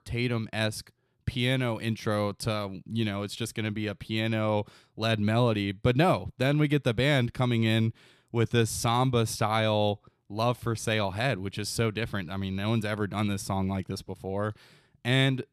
Tatum-esque piano intro to, you know, it's just gonna be a piano-led melody. But no, then we get the band coming in with this samba style. Love for sale head, which is so different. I mean, no one's ever done this song like this before. And